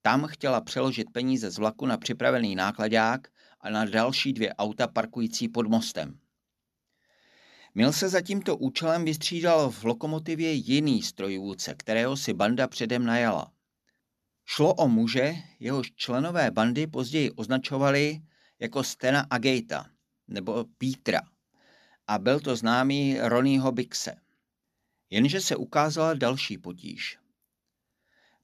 Tam chtěla přeložit peníze z vlaku na připravený nákladák a na další dvě auta parkující pod mostem. Mil se za tímto účelem vystřídal v lokomotivě jiný strojůce, kterého si banda předem najala. Šlo o muže, jehož členové bandy později označovali jako Stena Ageita nebo Pítra. A byl to známý Ronnieho Bixe. Jenže se ukázala další potíž.